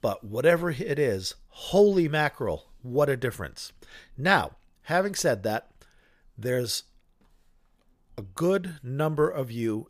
but whatever it is holy mackerel what a difference now having said that there's a good number of you